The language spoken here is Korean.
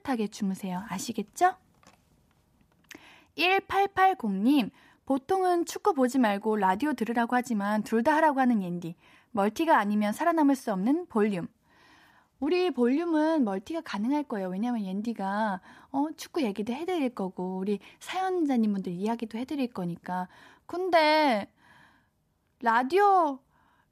주무세요. 아시겠죠? 1880님, 보통은 축구 보지 말고 라디오 들으라고 하지만 둘다 하라고 하는 옌디 멀티가 아니면 살아남을 수 없는 볼륨. 우리 볼륨은 멀티가 가능할 거예요. 왜냐면 옌디가 어, 축구 얘기도 해드릴 거고, 우리 사연자님 분들 이야기도 해드릴 거니까. 근데, 라디오,